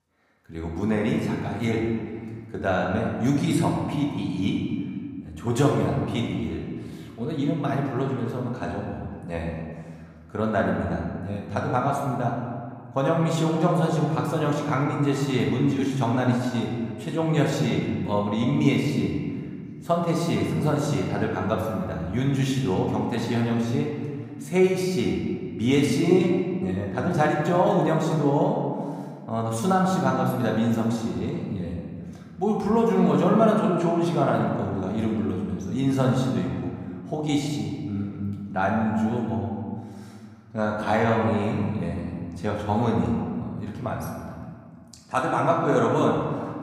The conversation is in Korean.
그리고 문혜리 작가 1. 그 다음에 유기성, PD2. 조정현, PD1. 오늘 이름 많이 불러주면서 오늘 가죠 뭐. 네. 그런 날입니다. 예, 다들 반갑습니다. 권영미 씨, 홍정선 씨, 박선영 씨, 강민재 씨, 문지우 씨, 정나니 씨, 최종녀 씨, 어, 그리고 임미애 씨. 선태 씨, 승선 씨 다들 반갑습니다. 윤주 씨도, 경태 씨, 현영 씨, 세희 씨, 미애 씨. 예, 다들 잘 있죠? 은영 씨도 어, 수남 씨 반갑습니다. 민석 씨. 예. 뭘 불러 주는 거죠? 얼마나 조, 좋은 시간 아닙니까, 우리가. 이름 불러 주면서. 인선 씨도 있고. 호기 씨. 음. 난주 뭐 가영이, 예, 제 정은이 이렇게 많습니다. 다들 반갑고요. 여러분,